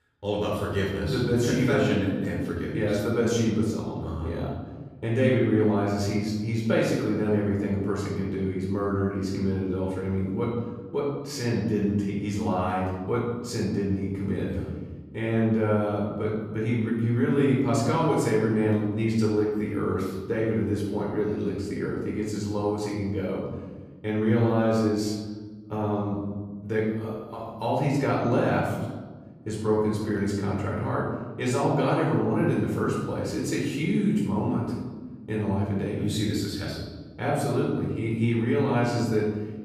all about forgiveness, the confession, and, and forgiveness. Yes, yeah, the Bathsheba Psalm. Uh-huh. Yeah. And David realizes he's he's basically done everything a person can do. He's murdered. He's committed adultery. I mean, what what sin didn't he? He's lied. What sin didn't he commit? Yeah. And uh, but but he he really Pascal would say every man needs to lick the earth. David at this point really licks the earth. He gets as low as he can go, and realizes um, that uh, all he's got left, his broken spirit and his contrite heart, is all God ever wanted in the first place. It's a huge moment in the life of david you see this as hesed absolutely he, he realizes that